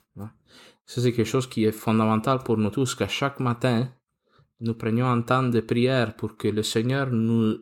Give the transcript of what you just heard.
Ça, c'est quelque chose qui est fondamental pour nous tous, qu'à chaque matin, nous prenons un temps de prière pour que le Seigneur